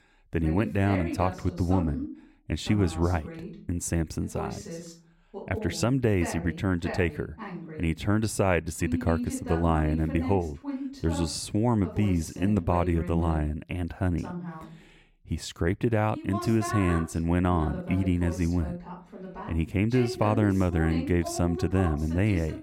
Then he went down and talked with the woman, and she was right in Samson's eyes. After some days he returned to take her, and he turned aside to see the carcass of the lion, and behold, there was a swarm of bees in the body of the lion, and honey. He scraped it out into his hands and went on, eating as he went. And he came to his father and mother and gave some to them, and they